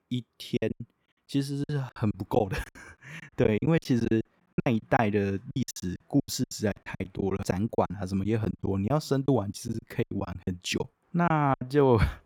一天其实是很不够的 ，对，因为其实那一带的历史故事实在太多了，展馆啊什么也很多，你要深度玩其实是可以玩很久。那就